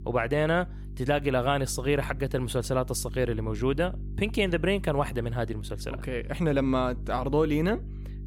وبعدين تلاقي الاغاني الصغيرة حقت المسلسلات الصغيرة اللي موجودة بينكي ان ذا برين كان واحدة من هذه المسلسلات اوكي احنا لما تعرضوا لينا